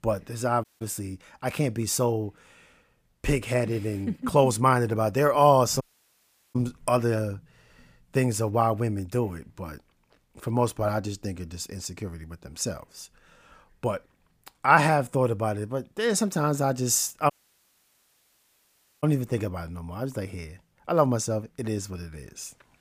But there's obviously, I can't be so pig headed and closed minded about it. There are some other things of why women do it. But for the most part, I just think it's just insecurity with themselves. But I have thought about it, but then sometimes I just, I don't even think about it no more. I just, like, here, I love myself. It is what it is.